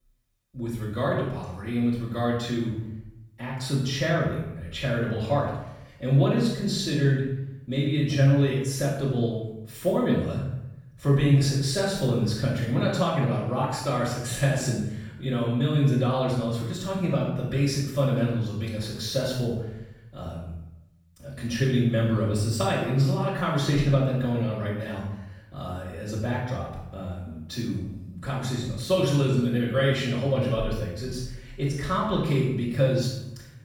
with regard to poverty and with regard to acts of charity and a charitable heart and what is considered maybe a generally acceptable formula for being successful in this country and we're not talking about rock star success and you know millions of dollars and all this we're just talking about the basic fundamentals of being a successful um, a contributing member of a society and there's a lot of conversation about that going on right now uh, as a backdrop uh, to conversations about socialism and immigration, and a whole bunch of other things. It's, it's complicated because